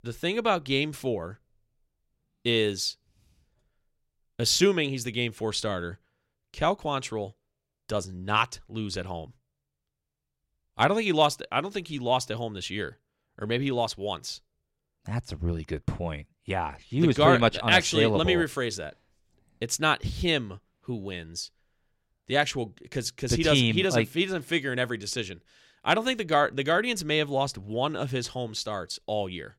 the thing about game 4 is assuming he's the game 4 starter, Cal Quantrill does not lose at home. I don't think he lost I don't think he lost at home this year or maybe he lost once. That's a really good point. Yeah, he the was very gar- much actually. Let me rephrase that. It's not him who wins. The actual because he doesn't, he doesn't like- he doesn't figure in every decision. I don't think the guard the Guardians may have lost one of his home starts all year.